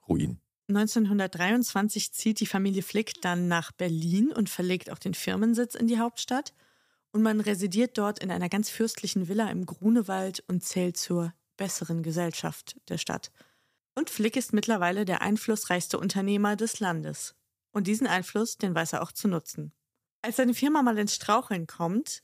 Ruin. 1923 zieht die Familie Flick dann nach Berlin und verlegt auch den Firmensitz in die Hauptstadt. Und man residiert dort in einer ganz fürstlichen Villa im Grunewald und zählt zur besseren Gesellschaft der Stadt. Und Flick ist mittlerweile der einflussreichste Unternehmer des Landes. Und diesen Einfluss, den weiß er auch zu nutzen. Als seine Firma mal ins Straucheln kommt,